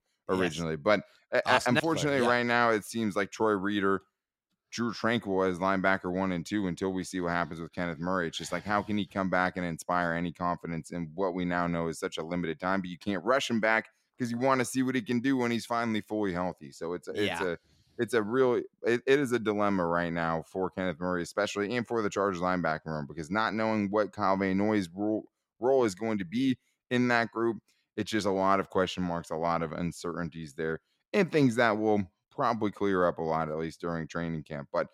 originally. Yes. But I'll unfortunately, snap, but, yeah. right now it seems like Troy Reader, Drew Tranquil as linebacker one and two until we see what happens with Kenneth Murray. It's just like how can he come back and inspire any confidence in what we now know is such a limited time. But you can't rush him back because you want to see what he can do when he's finally fully healthy. So it's it's yeah. a it's a real it, it is a dilemma right now for Kenneth Murray especially and for the Chargers linebacker room because not knowing what Calve Noise role, role is going to be in that group it's just a lot of question marks a lot of uncertainties there and things that will probably clear up a lot at least during training camp but